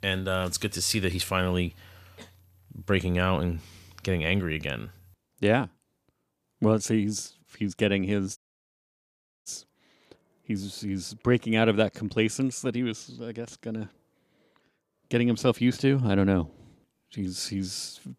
and uh, it's good to see that he's finally breaking out and. Getting angry again, yeah. Well, so he's he's getting his he's he's breaking out of that complacence that he was, I guess, gonna getting himself used to. I don't know. He's he's